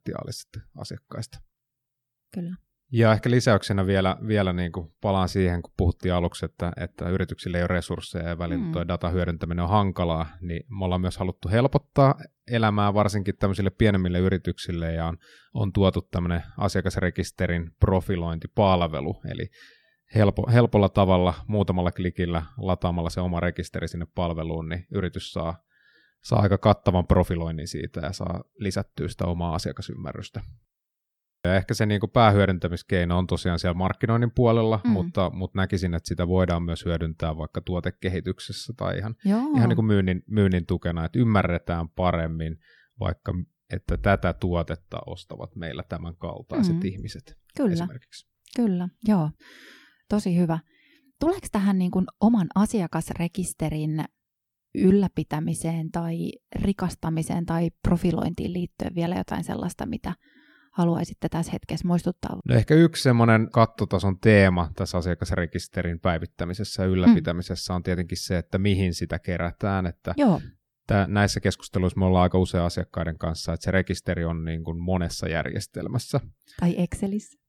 asiakkaista. Kyllä. Ja ehkä lisäyksenä vielä, vielä niin kuin palaan siihen, kun puhuttiin aluksi, että, että yrityksillä ei ole resursseja ja välillä tuo data hyödyntäminen on hankalaa. Niin me ollaan myös haluttu helpottaa elämää varsinkin tämmöisille pienemmille yrityksille ja on, on tuotu tämmöinen asiakasrekisterin profilointipalvelu. Eli helpo, helpolla tavalla, muutamalla klikillä, lataamalla se oma rekisteri sinne palveluun, niin yritys saa, saa aika kattavan profiloinnin siitä ja saa lisättyä sitä omaa asiakasymmärrystä. Ja ehkä se niin kuin päähyödyntämiskeino on tosiaan siellä markkinoinnin puolella, mm. mutta, mutta näkisin, että sitä voidaan myös hyödyntää vaikka tuotekehityksessä tai ihan, ihan niin kuin myynnin, myynnin tukena, että ymmärretään paremmin vaikka, että tätä tuotetta ostavat meillä tämän kaltaiset mm. ihmiset. Kyllä, esimerkiksi. kyllä, joo. Tosi hyvä. Tuleeko tähän niin kuin oman asiakasrekisterin ylläpitämiseen tai rikastamiseen tai profilointiin liittyen vielä jotain sellaista, mitä haluaisitte tässä hetkessä muistuttaa? No ehkä yksi semmoinen kattotason teema tässä asiakasrekisterin päivittämisessä ja ylläpitämisessä hmm. on tietenkin se, että mihin sitä kerätään. Että Joo. Tä, näissä keskusteluissa me ollaan aika usein asiakkaiden kanssa, että se rekisteri on niin kuin monessa järjestelmässä. Tai Excelissä.